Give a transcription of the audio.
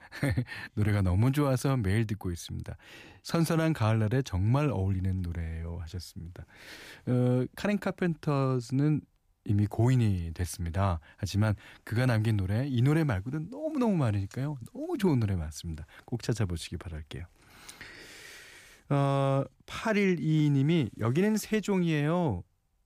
노래가 너무 좋아서 매일 듣고 있습니다. 선선한 가을날에 정말 어울리는 노래예요 하셨습니다. 어, 카렌 카펜터스는 이미 고인이 됐습니다. 하지만 그가 남긴 노래 이 노래 말고도 너무너무 많으니까요. 너무 좋은 노래 많습니다. 꼭 찾아보시기 바랄게요. 어, 8122님이 여기는 세종이에요.